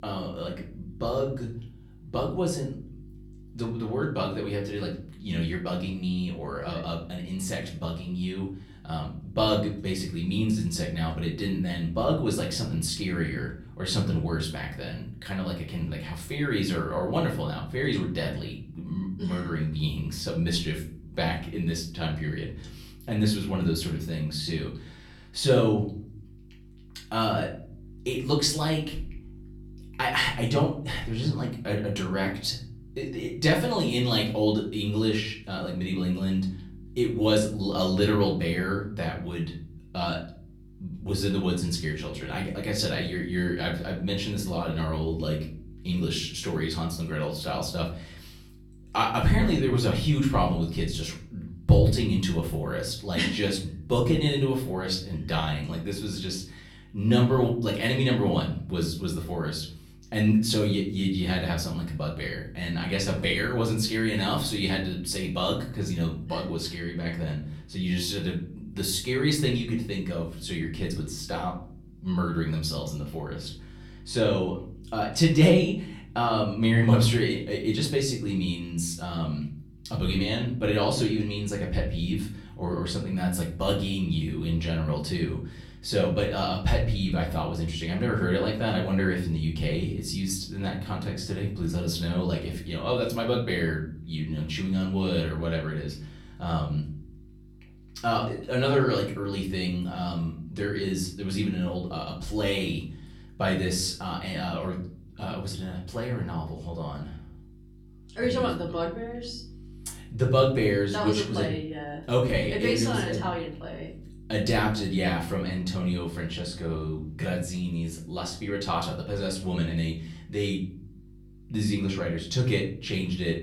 like bug bug wasn't the the word bug that we have today like you know you're bugging me or a, a, an insect bugging you um, bug basically means insect now but it didn't then bug was like something scarier or something worse back then kind of like I can like how fairies are are wonderful now fairies were deadly m- murdering beings of mischief back in this time period and this was one of those sort of things too so uh it looks like I I don't there isn't like a, a direct it, it, definitely in like old English uh, like medieval England, it was l- a literal bear that would uh, was in the woods and scare children. I, like I said, you' I, you're, you're I've, I've mentioned this a lot in our old like English stories, Hansel and Gretel style stuff. Uh, apparently, there was a huge problem with kids just bolting into a forest, like just booking it into a forest and dying. like this was just number like enemy number one was was the forest. And so you, you you had to have something like a bugbear, and I guess a bear wasn't scary enough, so you had to say bug because you know bug was scary back then. So you just had to, the scariest thing you could think of, so your kids would stop murdering themselves in the forest. So uh, today, um, Merriam-Webster, it, it just basically means. Um, a boogeyman, but it also even means like a pet peeve or or something that's like bugging you in general too. So, but uh, a pet peeve I thought was interesting. I've never heard it like that. I wonder if in the UK it's used in that context today. Please let us know. Like if you know, oh, that's my bugbear. You know, chewing on wood or whatever it is. Um, uh, another like early thing. Um, there is there was even an old uh, a play by this uh, uh, or uh, was it a play or a novel? Hold on. Are I you talking about the bugbears? Bears? The Bug Bears, that was which a play, was play, yeah. Okay. It based it, on it was an Italian a, play. Adapted, yeah, from Antonio Francesco Grazzini's La Spiritata, the Possessed Woman, and they they these English writers took it, changed it,